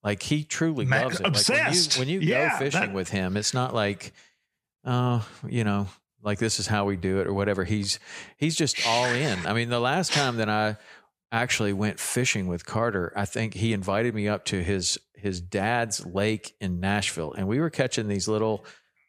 like he truly Mad- loves it. Like when you, when you yeah, go fishing that- with him, it's not like Oh, uh, you know, like this is how we do it or whatever. He's he's just all in. I mean, the last time that I actually went fishing with Carter, I think he invited me up to his his dad's lake in Nashville. And we were catching these little